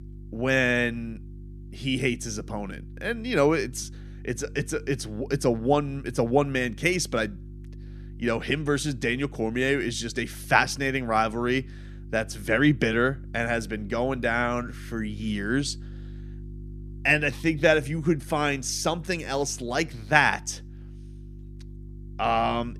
when he hates his opponent and you know it's it's it's it's, it's, it's a one it's a one man case but i you know him versus daniel cormier is just a fascinating rivalry that's very bitter and has been going down for years and i think that if you could find something else like that um